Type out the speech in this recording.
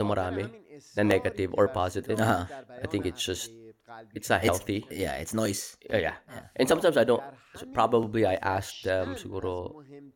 na negative or positive... Uh-huh i think it's just it's not healthy it's, yeah it's noise. Uh, yeah. yeah and sometimes i don't so probably i asked them siguro,